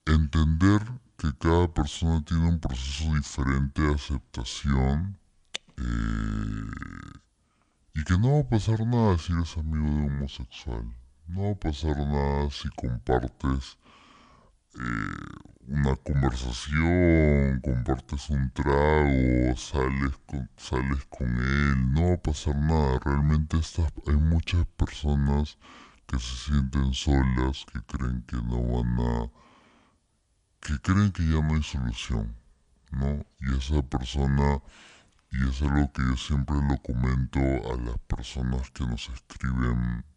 entender que cada persona tiene un proceso diferente de aceptación. Eh, y que no va a pasar nada si eres amigo de homosexual. No va a pasar nada si compartes eh, una conversación, compartes un trago, sales con, sales con él. No va a pasar nada. Realmente estas. Hay muchas personas que se sienten solas, que creen que no van a. que creen que ya no hay solución, ¿no? Y esa persona. Y es algo que yo siempre lo comento a las personas que nos escriben